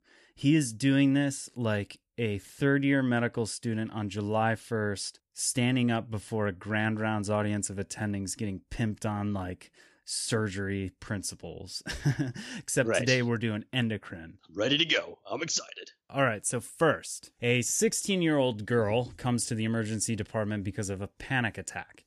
He is doing this like a third-year medical student on july 1st standing up before a grand rounds audience of attendings getting pimped on like surgery principles except right. today we're doing endocrine. I'm ready to go i'm excited all right so first a 16 year old girl comes to the emergency department because of a panic attack